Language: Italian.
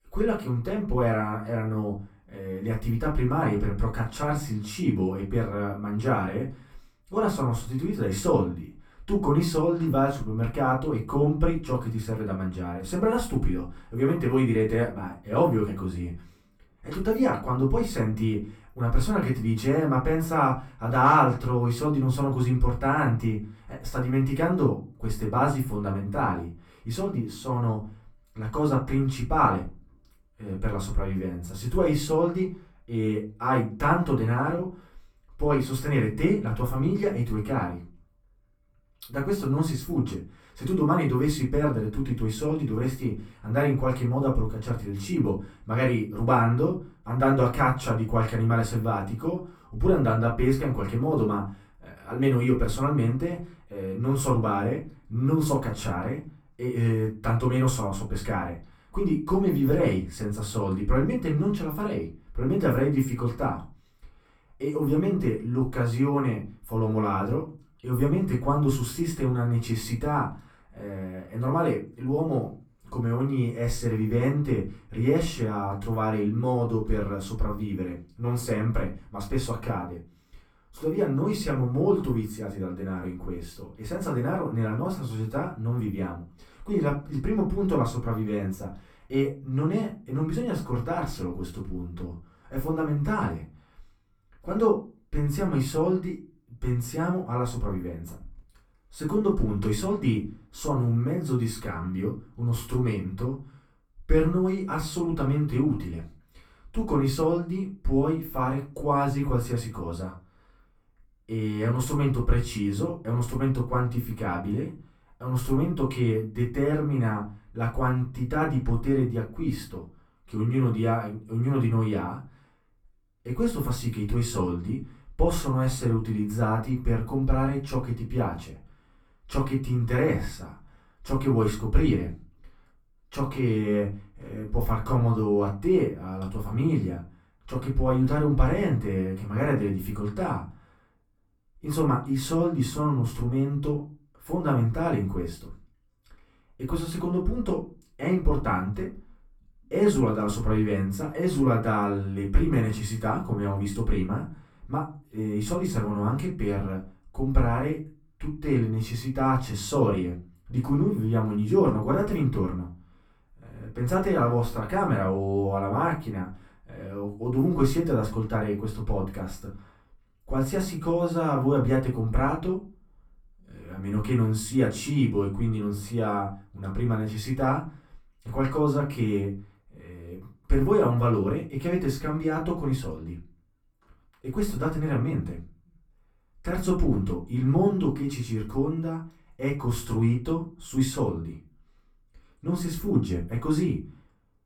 quella che un tempo era, erano eh, le attività primarie per procacciarsi il cibo e per mangiare, ora sono sostituite dai soldi. Tu con i soldi vai al supermercato e compri ciò che ti serve da mangiare. Sembrerà stupido. Ovviamente voi direte, eh, ma è ovvio che è così. E tuttavia, quando poi senti una persona che ti dice, eh, ma pensa ad altro, i soldi non sono così importanti, eh, sta dimenticando queste basi fondamentali. I soldi sono la cosa principale. Per la sopravvivenza. Se tu hai soldi e hai tanto denaro, puoi sostenere te, la tua famiglia e i tuoi cari. Da questo non si sfugge. Se tu domani dovessi perdere tutti i tuoi soldi, dovresti andare in qualche modo a procacciarti del cibo, magari rubando, andando a caccia di qualche animale selvatico oppure andando a pesca in qualche modo. Ma eh, almeno io personalmente eh, non so rubare, non so cacciare e eh, tantomeno so, so pescare. Quindi come vivrei senza soldi? Probabilmente non ce la farei, probabilmente avrei difficoltà. E ovviamente l'occasione fa l'uomo ladro e ovviamente quando sussiste una necessità eh, è normale, l'uomo come ogni essere vivente riesce a trovare il modo per sopravvivere, non sempre ma spesso accade. Tuttavia noi siamo molto viziati dal denaro in questo e senza denaro nella nostra società non viviamo. Quindi la, il primo punto è la sopravvivenza e non, è, e non bisogna scordarselo questo punto, è fondamentale. Quando pensiamo ai soldi pensiamo alla sopravvivenza. Secondo punto, i soldi sono un mezzo di scambio, uno strumento per noi assolutamente utile. Tu con i soldi puoi fare quasi qualsiasi cosa. E è uno strumento preciso, è uno strumento quantificabile, è uno strumento che determina la quantità di potere di acquisto che ognuno di, ha, ognuno di noi ha e questo fa sì che i tuoi soldi possono essere utilizzati per comprare ciò che ti piace, ciò che ti interessa, ciò che vuoi scoprire, ciò che eh, può far comodo a te, alla tua famiglia, ciò che può aiutare un parente che magari ha delle difficoltà. Insomma, i soldi sono uno strumento fondamentale in questo. E questo secondo punto è importante, esula dalla sopravvivenza, esula dalle prime necessità, come abbiamo visto prima, ma eh, i soldi servono anche per comprare tutte le necessità accessorie di cui noi viviamo ogni giorno. Guardatevi intorno, eh, pensate alla vostra camera o alla macchina eh, o, o dovunque siete ad ascoltare questo podcast. Qualsiasi cosa voi abbiate comprato, eh, a meno che non sia cibo e quindi non sia una prima necessità, è qualcosa che eh, per voi ha un valore e che avete scambiato con i soldi. E questo è da tenere a mente. Terzo punto, il mondo che ci circonda è costruito sui soldi. Non si sfugge, è così.